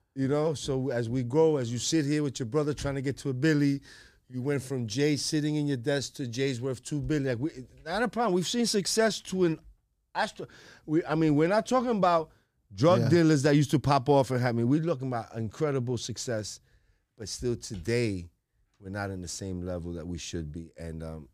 you know? So as we grow, as you sit here with your brother trying to get to a Billy, you went from Jay sitting in your desk to Jay's worth two billion. Like we, not a problem. We've seen success to an astral. We I mean, we're not talking about drug yeah. dealers that used to pop off and have me. We're looking about incredible success, but still today we're not in the same level that we should be. And um